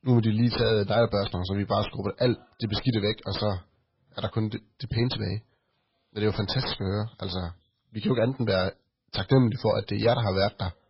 nu har de lige taget dig der så vi bare skrubber alt det beskidte væk, og så er der kun det, det pæne tilbage. Men det er jo fantastisk at høre. Altså, vi kan jo ikke være taknemmelige for, at det er jer, der har været der